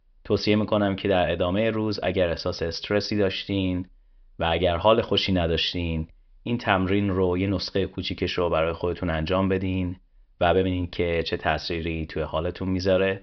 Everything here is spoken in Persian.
توصیه میکنم که در ادامه روز اگر احساس استرسی داشتین و اگر حال خوشی نداشتین این تمرین رو یه نسخه کوچیکش رو برای خودتون انجام بدین و ببینین که چه تأثیری توی حالتون میذاره